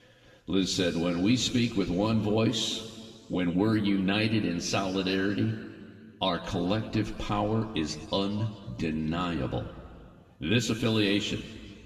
Liz said, when we speak with one voice, when we're united in solidarity, our collective power is undeniable. This affiliation